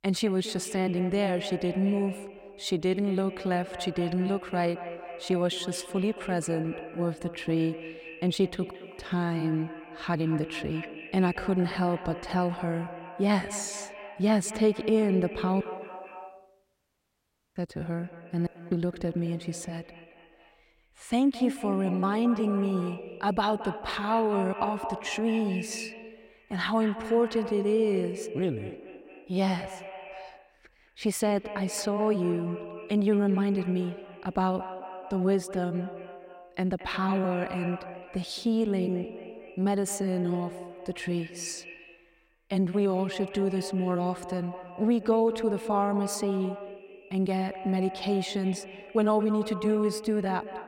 And she was just standing there, she didn't move. She didn't look left, she didn't look right. She was just fully present with the tree and she took time hugging the tree. And I couldn't help but tell her, "Yes, yes, take in the powerful said to her. And then she looked at me and she said, Thank you for reminding me about the power of the trees and how important it is. Really? Yes. She said, I saw you and you reminded me about the wisdom and the power and the healing medicine of the trees. And we all should do this more often. We go to the pharmacy. And get medications when all we need to do is do that.